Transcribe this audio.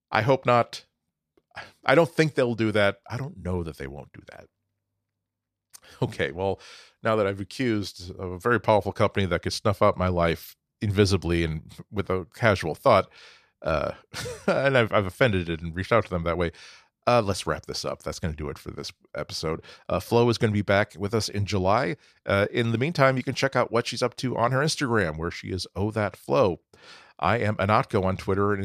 I hope not. I don't think they'll do that. I don't know that they won't do that. Okay, well, now that I've accused of a very powerful company that could snuff out my life invisibly and without casual thought uh, and I've, I've offended it and reached out to them that way uh, let's wrap this up that's going to do it for this episode uh, flo is going to be back with us in july uh, in the meantime you can check out what she's up to on her instagram where she is oh that flow. i am anatka on twitter and